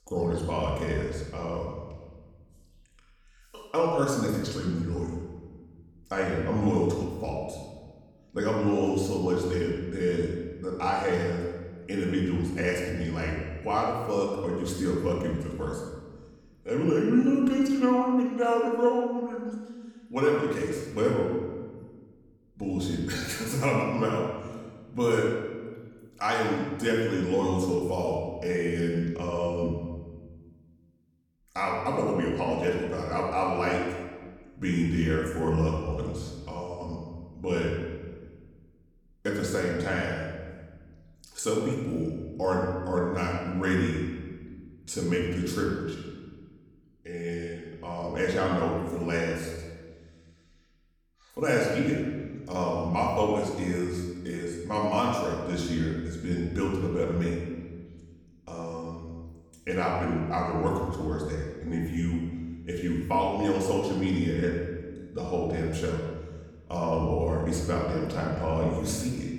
growing as podcast um, i'm a person that's extremely loyal i am i'm loyal to a fault like i'm loyal so much that that that i have individuals asking me like why the fuck are you still fucking with this person I'd be like well, you know because you know we've been down the road and whatever the case whatever bullshit comes out of my mouth but i am definitely loyal to a fault and um I, i'm not gonna be apologetic about it I, I like being there for loved ones um but at the same time some people are are not ready to make the trip with you and um as y'all know for the last for the last year um my focus is is my mantra this year has been built to the better me. Um and I've been I've been working towards that. And if you if you follow me on social media at the whole damn show, um or it's about damn time Paul, you see it.